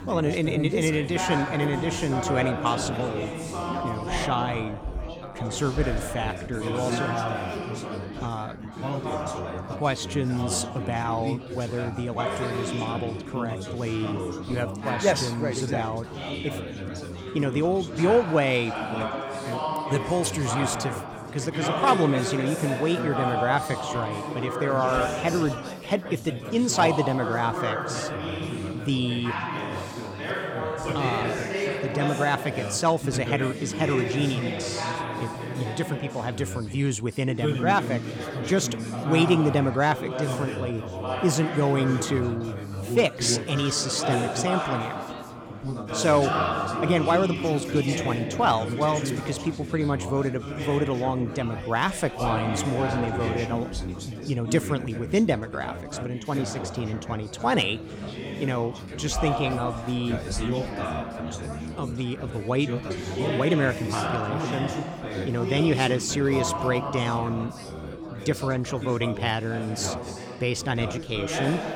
well and, and, and, and, and, in, this, and in addition yeah. and in addition to any possible you know shy conservative factor you also have uh, questions about whether the electorate is modeled correctly you have questions yes, right, about exactly. if you know the old the old way, that pollsters used to, because because the problem is, you know, you can weight your demographics right, but if there are hetero, if the inside the demographics, the, uh, the demographic itself is a hetero, is heterogeneous. If you know different people have different views within a demographic, just weighting the demographic differently isn't going to fix any systemic sampling error. So. Again, why were the polls good in 2012? Well, it's because people pretty much voted voted along demographic lines more than they voted, you know, differently within demographics. But in 2016 and 2020, you know, just thinking of the of the of the white the white American population, you know, then you had a serious breakdown differential voting patterns based on education.